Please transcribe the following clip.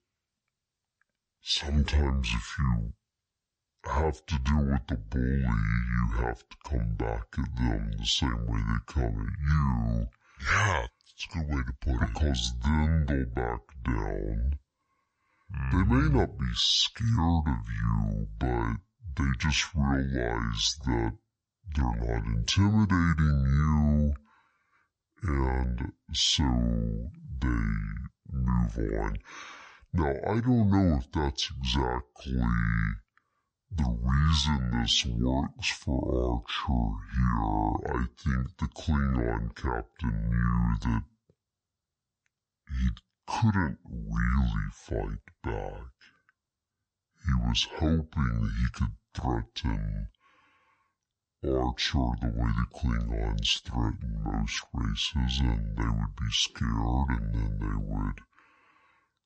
sometimes if you. Have to deal with the bully, you have to come back at them the same way they come at you. Yeah, it's a good way to put because it. Because then they'll back down. Mm-hmm. They may not be scared of you, but they just realize that they're not intimidating you. And so they move on. Now, I don't know if that's exactly the reason this works for Archer here. I think the Klingon captain knew that he couldn't really fight back. He was hoping that he could threaten. Archer, the way the Klingons threaten most races, and they would be scared and then they would